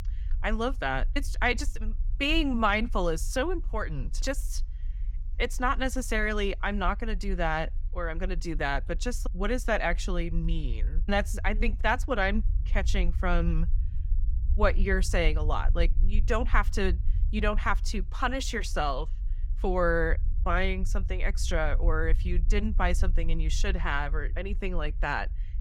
i love that it's i just being mindful is so important just it's not necessarily i'm not going to do that or i'm going to do that but just what does that actually mean and that's i think that's what i'm catching from what you're saying a lot like you don't have to you don't have to punish yourself for buying something extra or if you didn't buy something and you should have or anything like that.